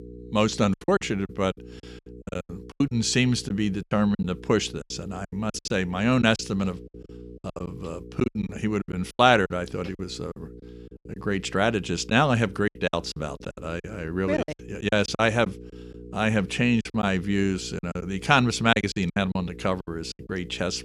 most unfortunate, but. Uh, Putin seems to be determined to push this and I must say my own estimate of of uh, Putin he would have been flattered I thought he was a, a great strategist now I have great doubts about that I, I really, really yes I have I have changed my views you know the economist magazine had him on the cover as a great chess